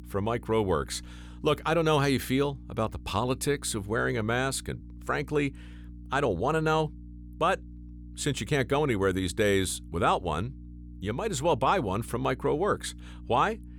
for MicroWorks. Look, I don't know how you feel about the politics of wearing a mask, and frankly, I don't want to know, but since you can't go anywhere these days without one, you might as well buy one from MicroWorks. Why?